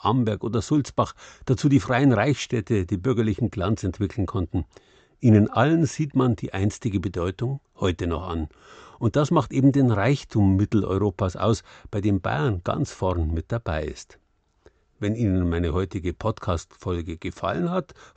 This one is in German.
Amberg oder Sulzbach. Dazu die Freien Reichsstädte, die bürgerlichen Glanz entwickeln konnten. Ihnen allen sieht man die einstige Bedeutung heute noch an. Und das macht eben den Reichtum Mitteleuropas aus, bei dem Bayern ganz vorn mit dabei ist. Wenn Ihnen meine heutige Podcast-Folge gefallen hat,